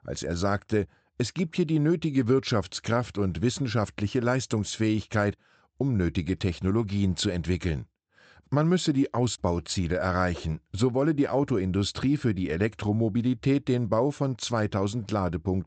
als er sagte: Es gibt hier die nötige Wirtschaftskraft und wissenschaftliche Leistungsfähigkeit. Um nötige Technologien zu entwickeln. Man müsse die Ausbauziele erreichen. So wolle die Autoindustrie für die Elektromobilität den Bau von 2000